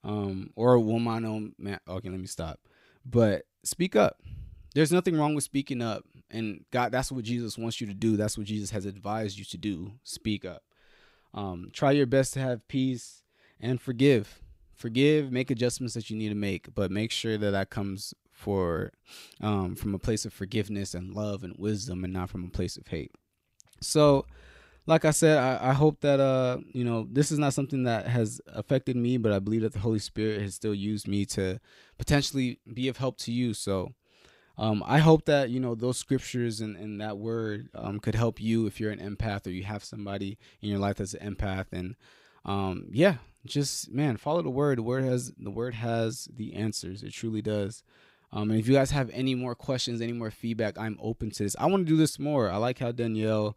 or a woman. Oh, man. Okay. Let me stop but speak up There's nothing wrong with speaking up and god. That's what jesus wants you to do. That's what jesus has advised you to do speak up Um, try your best to have peace And forgive forgive make adjustments that you need to make but make sure that that comes for Um from a place of forgiveness and love and wisdom and not from a place of hate so like I said, I, I hope that uh, you know this is not something that has affected me, but I believe that the Holy Spirit has still used me to potentially be of help to you. So um, I hope that you know those scriptures and, and that word um, could help you if you're an empath or you have somebody in your life that's an empath. And um, yeah, just man, follow the word. the word. has the word has the answers. It truly does. Um, and if you guys have any more questions, any more feedback, I'm open to this. I want to do this more. I like how Danielle